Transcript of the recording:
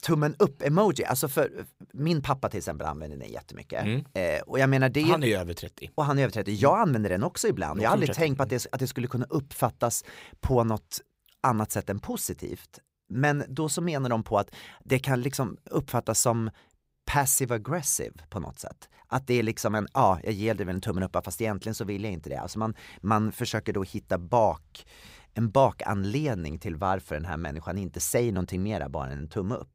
tummen upp-emoji, alltså för min pappa till exempel använder den jättemycket. Mm. Eh, och jag menar det. Han är ju över 30. Och han är över 30, jag mm. använder den också ibland. Jag har aldrig 30, tänkt på att det, att det skulle kunna uppfattas på något annat sätt än positivt. Men då så menar de på att det kan liksom uppfattas som passive aggressive på något sätt att det är liksom en ja, ah, jag ger dig väl en tummen upp fast egentligen så vill jag inte det alltså man man försöker då hitta bak en bakanledning till varför den här människan inte säger någonting mera bara än en tumme